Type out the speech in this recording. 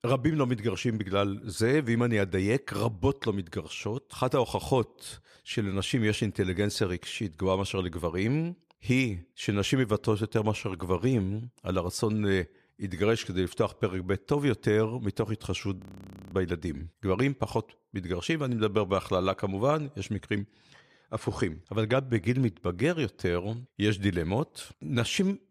רבים לא מתגרשים בגלל זה, ואם אני אדייק, רבות לא מתגרשות. אחת ההוכחות שלנשים יש אינטליגנציה רגשית גבוהה מאשר לגברים, היא שנשים יבטאו יותר מאשר גברים, על הרצון... ל... התגרש כדי לפתוח פרק ב' טוב יותר מתוך התחשבות בילדים. גברים פחות מתגרשים, ואני מדבר בהכללה כמובן, יש מקרים הפוכים. אבל גם בגיל מתבגר יותר, יש דילמות. נשים,